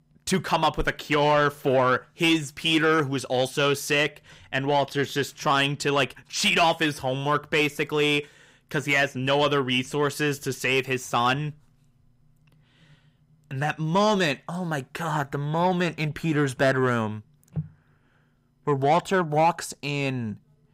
to come up with a cure for his Peter, who is also sick. And Walter's just trying to like cheat off his homework, basically, because he has no other resources to save his son. And that moment, oh my God, the moment in Peter's bedroom where Walter walks in